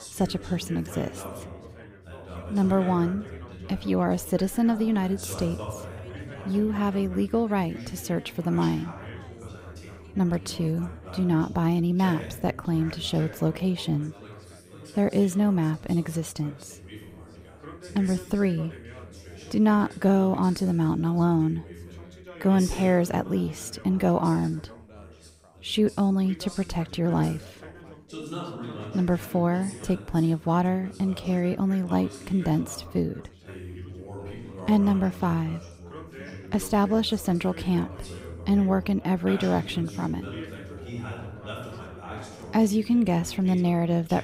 such a person exists. Number one, if you are a citizen of the United States, you have a legal right to search for the mine. Number two, do not buy any maps that claim to show its location. There is no map in existence. Number three, do not go onto the mountain alone. Go in pairs at least and go armed. Shoot only to protect your life. Number four, take plenty of water and carry only light condensed food. And number five, establish a central camp and work in every direction from it. As you can guess from the narrative that